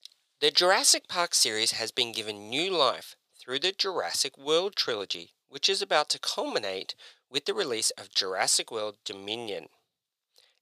the Jurassic Park series has been given new life through the Jurassic World trilogy, which is about to culminate with the release of Jurassic World Dominion.